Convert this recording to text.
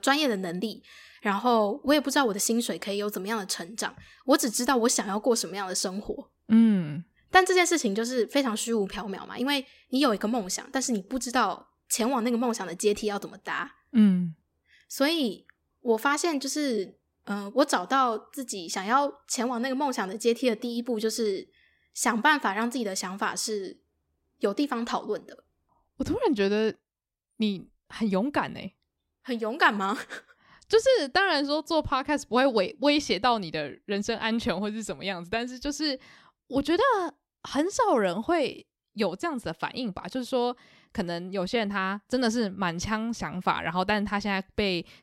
专业的能力。然后我也不知道我的薪水可以有怎么样的成长。我只知道我想要过什么样的生活。嗯，但这件事情就是非常虚无缥缈嘛，因为你有一个梦想，但是你不知道前往那个梦想的阶梯要怎么搭。嗯，所以我发现就是。嗯、呃，我找到自己想要前往那个梦想的阶梯的第一步，就是想办法让自己的想法是有地方讨论的。我突然觉得你很勇敢诶、欸，很勇敢吗？就是当然说做 podcast 不会威威胁到你的人生安全或是什么样子，但是就是我觉得很少人会。有这样子的反应吧，就是说，可能有些人他真的是满腔想法，然后，但是他现在被